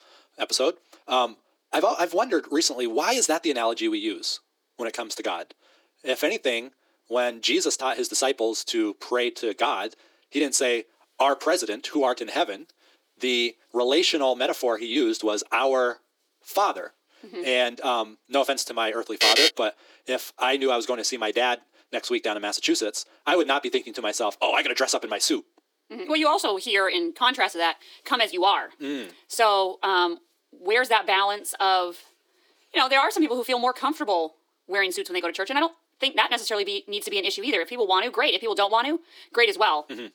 episode.'ve um, I've wondered recently why is that the analogy we use when it comes to God? If anything, when Jesus taught his disciples to pray to God, he didn't say, "Our president, who art in heaven, the relational metaphor he used was our father. Mm-hmm. And um, no offense to my earthly father, but if I knew I was going to see my dad next week down in Massachusetts, I would not be thinking to myself, oh, I got to dress up in my suit. Mm-hmm. Well, you also hear in contrast to that, come as you are. Mm. So, um, where's that balance of. You know, there are some people who feel more comfortable wearing suits when they go to church, and I don't think that necessarily be needs to be an issue either. If people want to, great. If people don't want to, great as well. Mm-hmm.